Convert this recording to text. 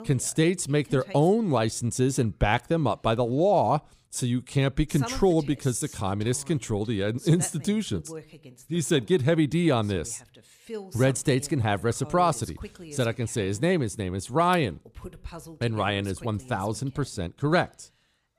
Can states make their own licenses and back them up by the law so you can't be controlled because the communists control the institutions? He said, Get heavy D on this. Red states can have reciprocity. Said, so I can say his name. His name is Ryan. And Ryan is 1000% correct.